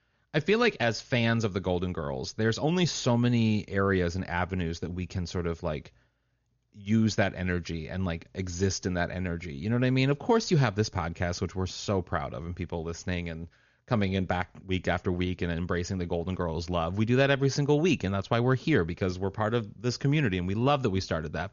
i feel like as fans of the golden girls there's only so many areas and avenues that we can sort of like use that energy and like exist in that energy you know what i mean of course you have this podcast which we're so proud of and people listening and Coming in back week after week and embracing the Golden Girls love. We do that every single week. And that's why we're here because we're part of this community and we love that we started that.